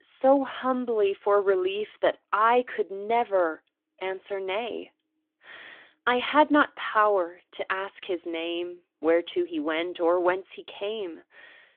so humbly for relief that I could never answer nay. I had not power to ask his name, whereto he went, or whence he came,